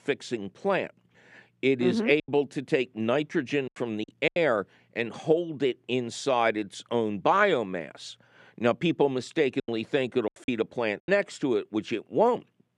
fixing plant. It mm-hmm. is able to take nitrogen from the air and hold it inside its own biomass. Now, people mistakenly think it'll feed a plant next to it, which it won't.